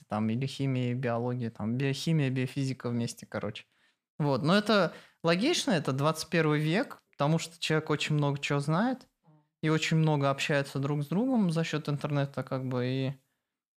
там, или химия и биология там, биохимия и биофизика вместе, короче. Вот, но это логично, это 21 век, потому что человек очень много чего знает и очень много общаются друг с другом за счет интернета, как бы, и